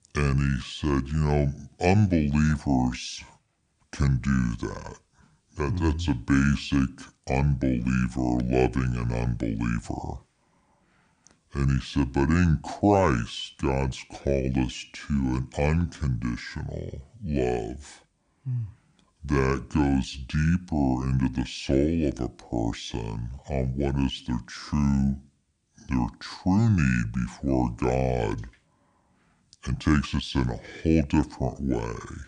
and he said you know unbelievers can do that that's mm-hmm. a basic unbeliever loving an unbeliever. And he said, But in Christ, God's called us to an unconditional love mm-hmm. that goes deeper into the soul of a person on what is their true, their true need before God and takes us in a whole different way.